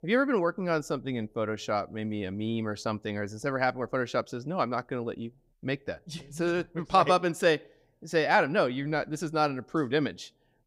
Have you ever been working on something in Photoshop, maybe a meme or something, or has this ever happened where Photoshop says, "No, I'm not gonna let you make that." So right. pop up and say, "Say, Adam, no, you're not. This is not an approved image."